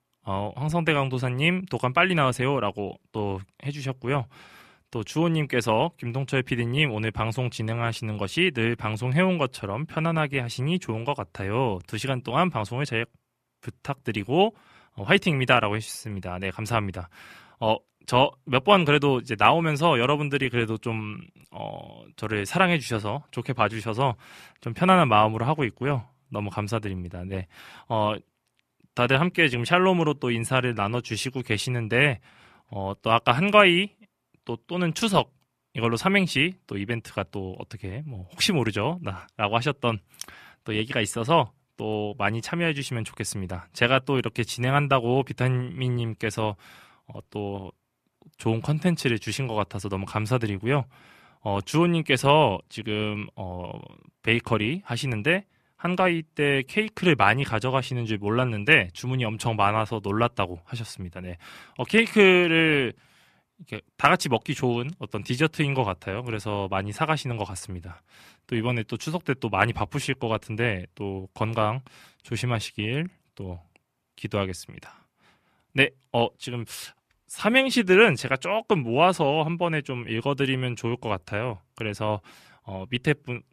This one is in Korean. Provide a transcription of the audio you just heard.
어, 황성대 강도사님, 독감 빨리 나오세요 라고 또해주셨고요 또 주호님께서 김동철 PD님 오늘 방송 진행하시는 것이 늘 방송 해온 것처럼 편안하게 하시니 좋은 것 같아요. 두 시간 동안 방송을 잘 부탁드리고 어, 화이팅입니다라고 해주셨습니다. 네 감사합니다. 어, 저몇번 그래도 이제 나오면서 여러분들이 그래도 좀 어, 저를 사랑해 주셔서 좋게 봐주셔서 좀 편안한 마음으로 하고 있고요. 너무 감사드립니다. 네, 어, 다들 함께 지금 샬롬으로 또 인사를 나눠주시고 계시는데 어, 또 아까 한가이. 또 또는 추석 이걸로 삼행시 또 이벤트가 또 어떻게 뭐 혹시 모르죠 라고 하셨던 또 얘기가 있어서 또 많이 참여해 주시면 좋겠습니다 제가 또 이렇게 진행한다고 비타민 님께서 어또 좋은 컨텐츠를 주신 것 같아서 너무 감사드리고요 어 주호님께서 지금 어 베이커리 하시는데 한가위 때 케이크를 많이 가져가시는 줄 몰랐는데 주문이 엄청 많아서 놀랐다고 하셨습니다 네어 케이크를 이렇게 다 같이 먹기 좋은 어떤 디저트인 것 같아요. 그래서 많이 사 가시는 것 같습니다. 또 이번에 또 추석 때또 많이 바쁘실 것 같은데 또 건강 조심하시길 또 기도하겠습니다. 네. 어, 지금 삼행시들은 제가 조금 모아서 한 번에 좀 읽어드리면 좋을 것 같아요. 그래서 어, 밑에 분